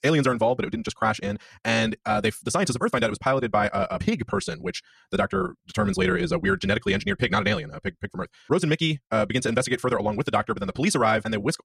aliens are involved but it didn't just crash in and uh, they, the scientists of earth find out it was piloted by a, a pig person which the doctor determines later is a weird genetically engineered pig not an alien a pig, pig from earth rose and mickey uh, begin to investigate further along with the doctor but then the police arrive and they whisk